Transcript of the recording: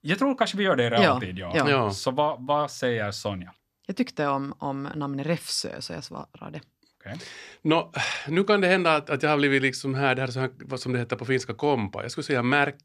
Jag tror kanske vi gör det i realtid, ja, ja. ja. Så vad va säger Sonja? Jag tyckte om, om namnet Refsö, så jag svarar okay. no, Nu kan det hända att jag har blivit, liksom här, det här, vad som det heter på finska, kompa. Jag skulle säga